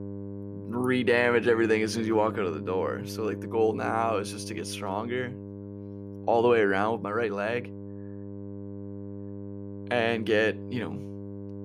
redamage everything as soon as you walk out of the door. So like the goal now is just to get stronger all the way around with my right leg and get, you know,